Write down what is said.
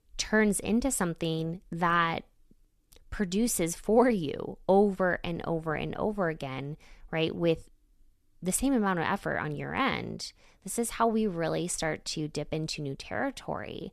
turns into something that produces for you over and over and over again, right? With the same amount of effort on your end, this is how we really start to dip into new territory